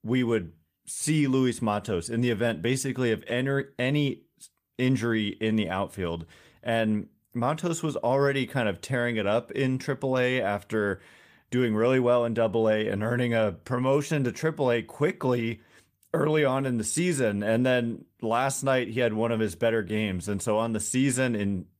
we would see Luis Matos in the event basically of any injury in the outfield. And Matos was already kind of tearing it up in AAA after doing really well in AA and earning a promotion to AAA quickly early on in the season. And then last night, he had one of his better games. And so on the season in